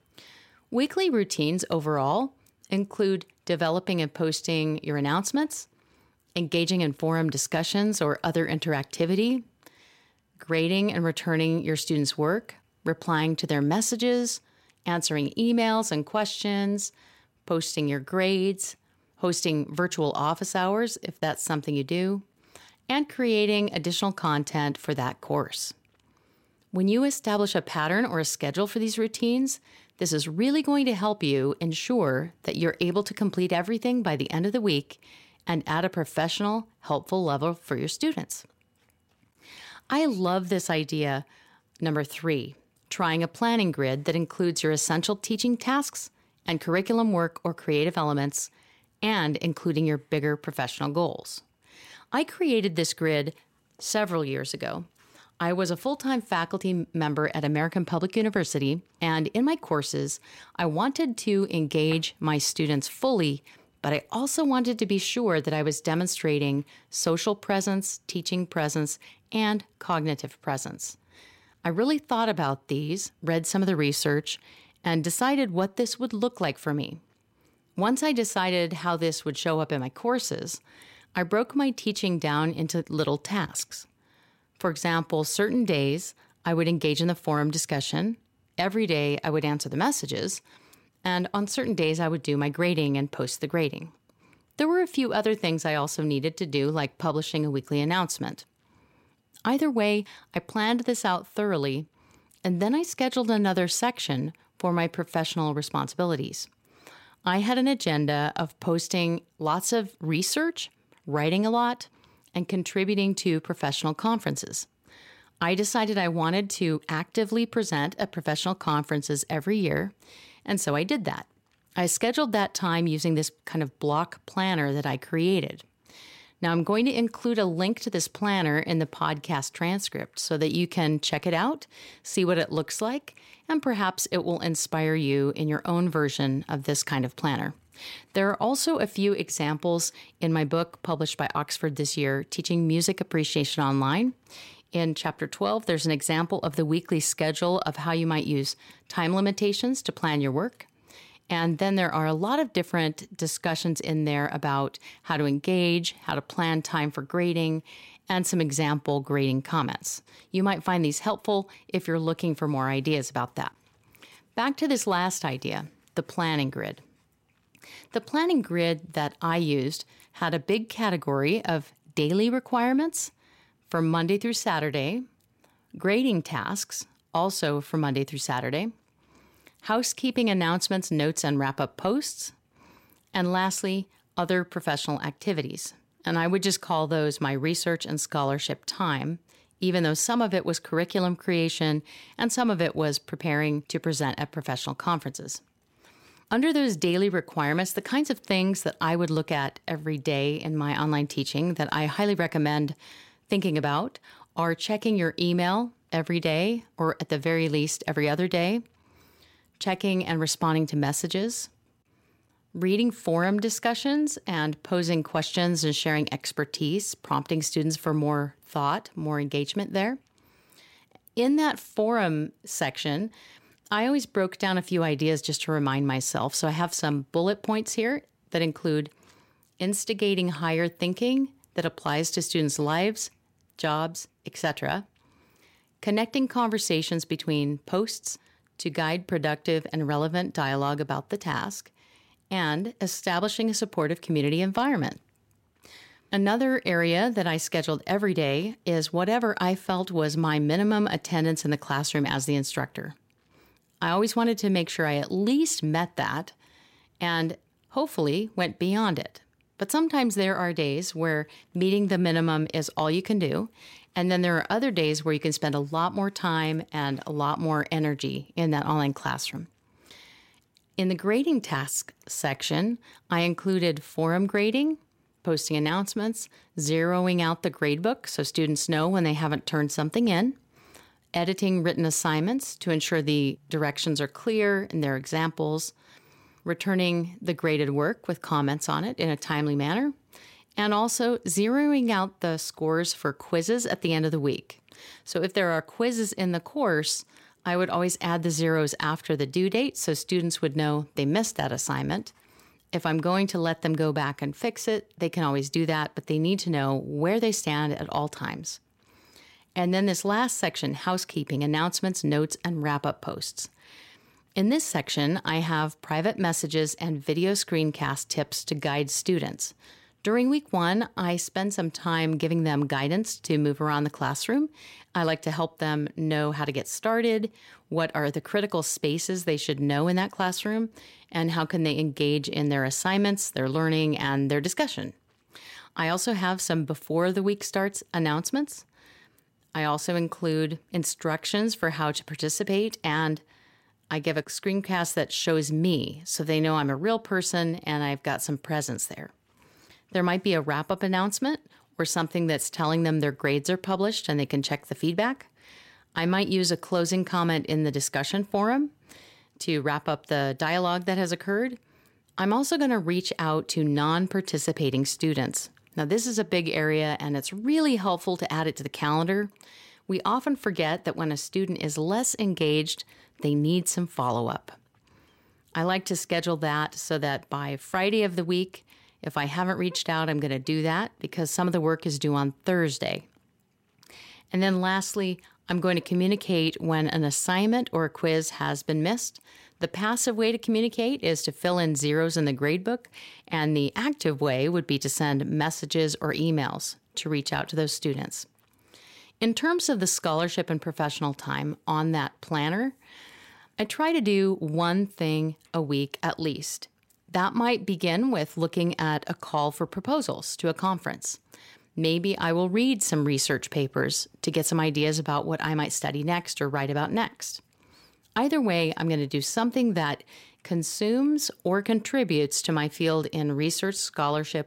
Weekly routines overall include developing and posting your announcements, engaging in forum discussions or other interactivity grading and returning your students' work, replying to their messages, answering emails and questions, posting your grades, hosting virtual office hours if that's something you do, and creating additional content for that course. When you establish a pattern or a schedule for these routines, this is really going to help you ensure that you're able to complete everything by the end of the week and add a professional, helpful level for your students. I love this idea. Number three, trying a planning grid that includes your essential teaching tasks and curriculum work or creative elements, and including your bigger professional goals. I created this grid several years ago. I was a full time faculty member at American Public University, and in my courses, I wanted to engage my students fully. But I also wanted to be sure that I was demonstrating social presence, teaching presence, and cognitive presence. I really thought about these, read some of the research, and decided what this would look like for me. Once I decided how this would show up in my courses, I broke my teaching down into little tasks. For example, certain days I would engage in the forum discussion, every day I would answer the messages. And on certain days, I would do my grading and post the grading. There were a few other things I also needed to do, like publishing a weekly announcement. Either way, I planned this out thoroughly, and then I scheduled another section for my professional responsibilities. I had an agenda of posting lots of research, writing a lot, and contributing to professional conferences. I decided I wanted to actively present at professional conferences every year, and so I did that. I scheduled that time using this kind of block planner that I created. Now I'm going to include a link to this planner in the podcast transcript so that you can check it out, see what it looks like, and perhaps it will inspire you in your own version of this kind of planner. There are also a few examples in my book published by Oxford this year Teaching Music Appreciation Online. In Chapter 12, there's an example of the weekly schedule of how you might use time limitations to plan your work. And then there are a lot of different discussions in there about how to engage, how to plan time for grading, and some example grading comments. You might find these helpful if you're looking for more ideas about that. Back to this last idea the planning grid. The planning grid that I used had a big category of daily requirements. For Monday through Saturday, grading tasks, also for Monday through Saturday, housekeeping announcements, notes, and wrap up posts, and lastly, other professional activities. And I would just call those my research and scholarship time, even though some of it was curriculum creation and some of it was preparing to present at professional conferences. Under those daily requirements, the kinds of things that I would look at every day in my online teaching that I highly recommend thinking about are checking your email every day or at the very least every other day checking and responding to messages reading forum discussions and posing questions and sharing expertise prompting students for more thought more engagement there in that forum section i always broke down a few ideas just to remind myself so i have some bullet points here that include instigating higher thinking that applies to students lives jobs, etc. connecting conversations between posts to guide productive and relevant dialogue about the task and establishing a supportive community environment. Another area that I scheduled every day is whatever I felt was my minimum attendance in the classroom as the instructor. I always wanted to make sure I at least met that and hopefully went beyond it. But sometimes there are days where meeting the minimum is all you can do. And then there are other days where you can spend a lot more time and a lot more energy in that online classroom. In the grading task section, I included forum grading, posting announcements, zeroing out the gradebook so students know when they haven't turned something in, editing written assignments to ensure the directions are clear and their examples. Returning the graded work with comments on it in a timely manner, and also zeroing out the scores for quizzes at the end of the week. So, if there are quizzes in the course, I would always add the zeros after the due date so students would know they missed that assignment. If I'm going to let them go back and fix it, they can always do that, but they need to know where they stand at all times. And then, this last section housekeeping, announcements, notes, and wrap up posts. In this section, I have private messages and video screencast tips to guide students. During week one, I spend some time giving them guidance to move around the classroom. I like to help them know how to get started, what are the critical spaces they should know in that classroom, and how can they engage in their assignments, their learning, and their discussion. I also have some before the week starts announcements. I also include instructions for how to participate and I give a screencast that shows me so they know I'm a real person and I've got some presence there. There might be a wrap up announcement or something that's telling them their grades are published and they can check the feedback. I might use a closing comment in the discussion forum to wrap up the dialogue that has occurred. I'm also going to reach out to non participating students. Now, this is a big area and it's really helpful to add it to the calendar. We often forget that when a student is less engaged, They need some follow up. I like to schedule that so that by Friday of the week, if I haven't reached out, I'm going to do that because some of the work is due on Thursday. And then lastly, I'm going to communicate when an assignment or a quiz has been missed. The passive way to communicate is to fill in zeros in the gradebook, and the active way would be to send messages or emails to reach out to those students. In terms of the scholarship and professional time on that planner, I try to do one thing a week at least. That might begin with looking at a call for proposals to a conference. Maybe I will read some research papers to get some ideas about what I might study next or write about next. Either way, I'm going to do something that consumes or contributes to my field in research,